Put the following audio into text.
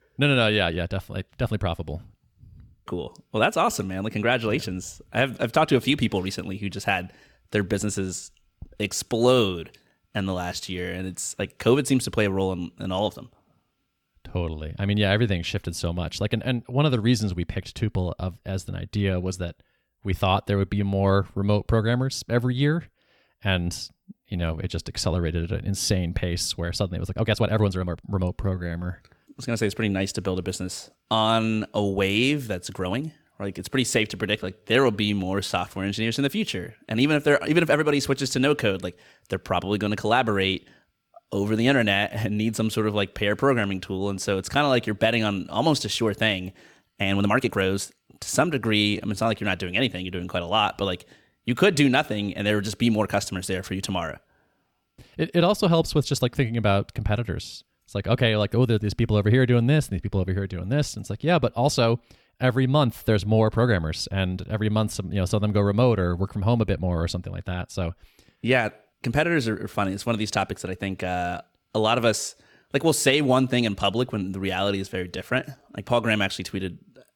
No, no, no. Yeah, yeah. Definitely, definitely profitable. Cool. Well, that's awesome, man. Like, congratulations. Yeah. I have, I've talked to a few people recently who just had their businesses explode in the last year, and it's like COVID seems to play a role in, in all of them. Totally. I mean, yeah, everything shifted so much. Like, and, and one of the reasons we picked Tuple of as an idea was that we thought there would be more remote programmers every year, and you know, it just accelerated at an insane pace where suddenly it was like, oh, guess what? Everyone's a remote programmer i was going to say it's pretty nice to build a business on a wave that's growing like right? it's pretty safe to predict like there will be more software engineers in the future and even if they're even if everybody switches to no code like they're probably going to collaborate over the internet and need some sort of like pair programming tool and so it's kind of like you're betting on almost a sure thing and when the market grows to some degree i mean it's not like you're not doing anything you're doing quite a lot but like you could do nothing and there would just be more customers there for you tomorrow it, it also helps with just like thinking about competitors like okay, like oh, there's these people over here doing this, and these people over here doing this, and it's like yeah, but also every month there's more programmers, and every month some you know some of them go remote or work from home a bit more or something like that. So yeah, competitors are funny. It's one of these topics that I think uh, a lot of us like we will say one thing in public when the reality is very different. Like Paul Graham actually tweeted,